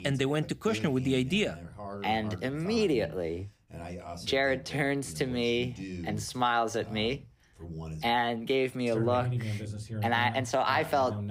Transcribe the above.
And they went to Kushner with the idea. And immediately, Jared turns to me. And smiles at me and gave me a look, and, I, and so I felt